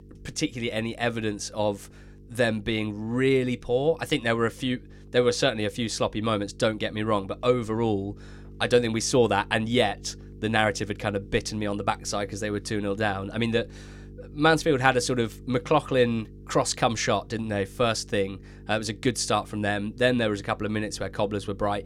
particularly any evidence of them being really poor. I think there were a few there were certainly a few sloppy moments don't get me wrong but overall I don't think we saw that and yet the narrative had kind of bitten me on the backside cuz they were 2-0 down. I mean that Mansfield had a sort of McLaughlin cross come shot, didn't they? First thing, uh, it was a good start from them. Then there was a couple of minutes where Cobblers were